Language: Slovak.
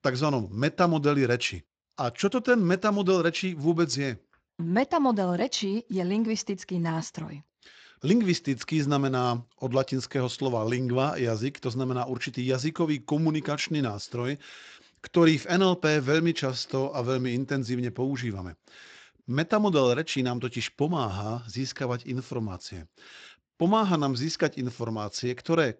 tzv. metamodeli reči. A čo to ten metamodel reči vôbec je? Metamodel reči je lingvistický nástroj. Lingvistický znamená od latinského slova lingva, jazyk, to znamená určitý jazykový komunikačný nástroj, ktorý v NLP veľmi často a veľmi intenzívne používame. Metamodel reči nám totiž pomáha získavať informácie. Pomáha nám získať informácie, ktoré